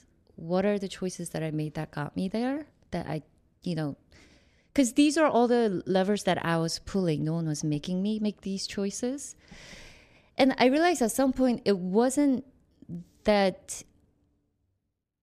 what are the choices that I made that got me there that I you know cuz these are all the levers that I was pulling no one was making me make these choices and I realized at some point it wasn't that